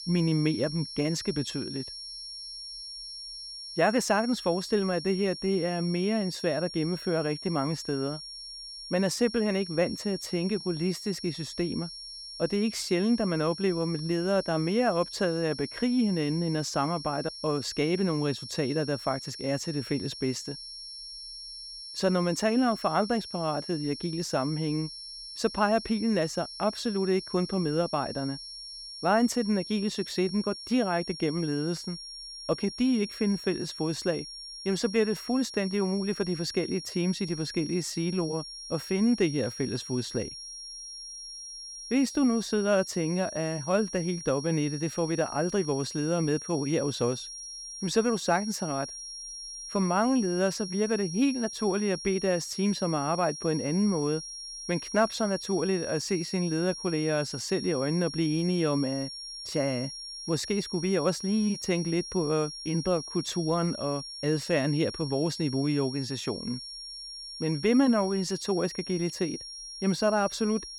minimere dem ganske betydeligt. Jeg kan sagtens forestille mig, at det her det er mere end svært at gennemføre rigtig mange steder. Man er simpelthen ikke vant til at tænke holistisk systemer, og det er ikke sjældent, at man oplever med ledere, der er mere optaget af at bekrige hinanden end at samarbejde og skabe nogle resultater, der faktisk er til det fælles bedste. Så når man taler om forandringsparathed i agile sammenhængen, så peger pilen altså absolut ikke kun på medarbejderne. Vejen til den agile succes, den går direkte gennem ledelsen, og kan de ikke finde fælles fodslag, jamen så bliver det fuldstændig umuligt for de forskellige teams i de forskellige siloer at finde det her fælles fodslag. Hvis du nu sidder og tænker, at hold da helt oppe, det får vi da aldrig vores ledere med på her hos os, jamen så vil du sagtens have ret. For mange ledere så virker det helt naturligt at bede deres team som at arbejde på en anden måde, men knap så naturligt at se sine lederkolleger og sig selv i øjnene og blive enige om, at tja, måske skulle vi også lige tænke lidt på at ændre kulturen og adfærden her på vores niveau i organisationen. Men ved man organisatorisk agilitet, jamen så er der absolut